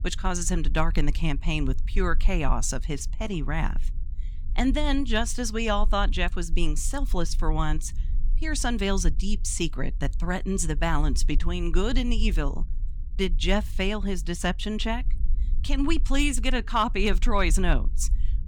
which causes him to darken the campaign with pure chaos of his petty wrath. And then, just as we all thought Jeff was being selfless for once, Pierce unveils a deep secret that threatens the balance between good and evil did jeff fail his deception check can we please get a copy of troy's notes